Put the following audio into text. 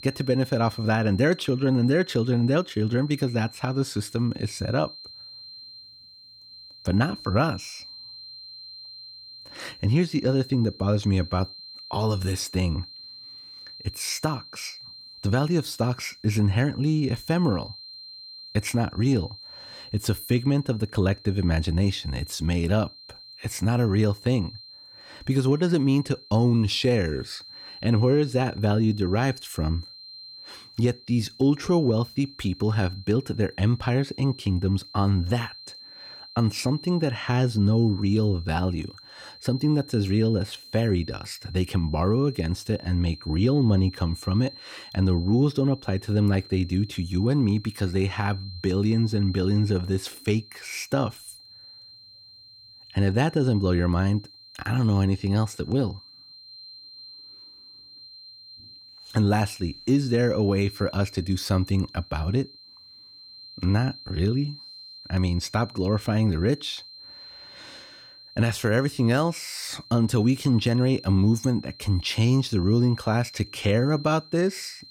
get to benefit off of that and their children and their children and their children because that's how the system is set up but not for us. and here's the other thing that bothers me about all of this thing it's stocks the value of stocks is inherently ephemeral it's not real it's a figment of the collective imagination it's made up it's not a real thing because what does it mean to own shares. And where is that value derived from? Yet these ultra wealthy people have built their empires and kingdoms on that, on something that has no real value, something that's as real as fairy dust. They can borrow against it and make real money come from it, and the rules don't apply to them like they do to you and me because they have billions and billions of this fake stuff. And if that doesn't blow your mind, I don't know anything else that will. And lastly, is there a way for us to do something about it? Not really. I mean, stop glorifying the rich. And as for everything else, until we can generate a movement that can change the ruling class to care about this